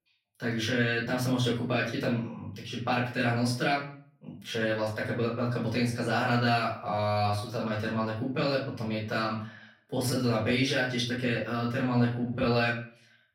Takže tam sa môžete okúpať. Je tam taký park Terra Nostra, čo je vlastne taká veľká botanická záhrada a sú tam aj termálne kúpele. Potom je tam posledná na Bejža, tiež také termálne kúpele.